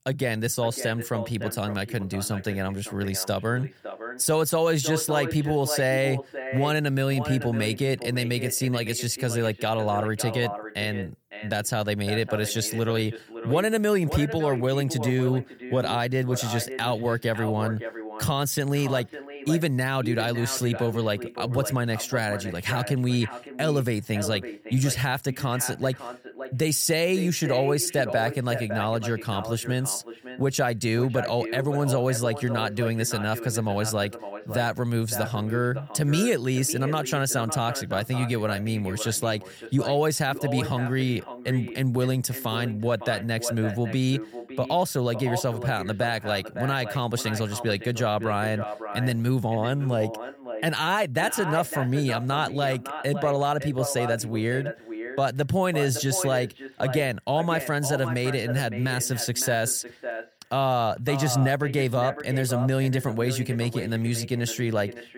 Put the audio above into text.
again this all stemmed from people telling me I couldn't do something and I'm just really stubborn. So it's always just like people will say one in a million people make it and they make it seem like it's just cuz they like got a lottery ticket and that's how they made it but it's just literally one in a million people are willing to do what I did which is just outwork everyone constantly like even now, dude, I lose sleep over like, what's my next strategy? Like how can we elevate things? Like you just have to constant like they say you should always step back and like acknowledge your accomplishments, which I do. but oh, everyone's always like, you're not doing this enough because I'm always like, that removes the hunger. To me at least, and I'm not trying to sound toxic, but I think you get what I mean where it's just like you always have to be hungry and and willing to find what that next move will be. But also, like, give yourself a pat on the back. Like, when I accomplish things, I'll just be like, good job, Ryan, and then move on. Like, and I, that's enough for me. I'm not like, but a lot of people say that's weird. But the point is just like, again, all my friends that have made it and had massive success, uh, they just never gave up. And there's a million different ways you can make it in the music industry. Like,